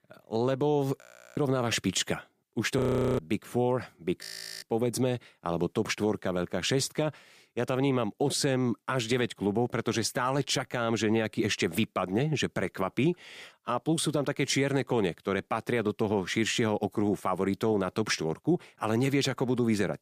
Lebo vyrovnáva špička. Už to Big Four, Big povedzme, alebo Top 4. veľká šestka. Ja tam vnímam 8 až 9 klubov, pretože stále čakám, že nejaký ešte vypadne, že prekvapí. A plus sú tam také čierne kone, ktoré patria do toho širšieho okruhu favoritov na top 4, ale nevieš, ako budú vyzerať.